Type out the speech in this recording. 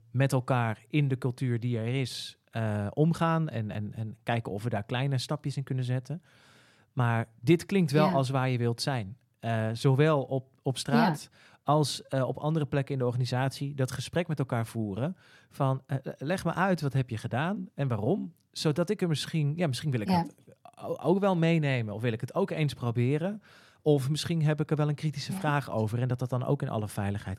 met elkaar in de cultuur die er is uh, omgaan. En, en, en kijken of we daar kleine stapjes in kunnen zetten. Maar dit klinkt wel ja. als waar je wilt zijn. Uh, zowel op, op straat. Ja als uh, op andere plekken in de organisatie dat gesprek met elkaar voeren van uh, leg me uit wat heb je gedaan en waarom zodat ik er misschien ja misschien wil ik ja. het ook wel meenemen of wil ik het ook eens proberen of misschien heb ik er wel een kritische ja. vraag over en dat dat dan ook in alle